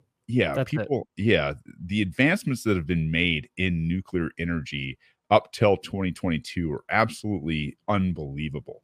Yeah. That's people, it. yeah. The advancements that have been made in nuclear energy up till 2022 are absolutely unbelievable.